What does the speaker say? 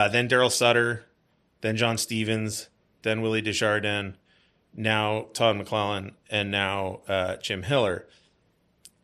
then Daryl Sutter, then John Stevens, then Willie Desjardins, now Todd McClellan, and now uh, Jim Hiller.